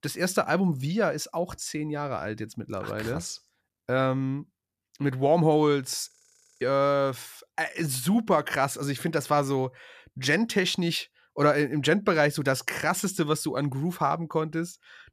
Das erste Album Via ist auch zehn Jahre alt jetzt mittlerweile. Ach, krass. Ähm, mit Warmholes, Earth, äh, super krass. Also ich finde, das war so gen-technisch. Oder im Gent-Bereich so das krasseste, was du an Groove haben konntest.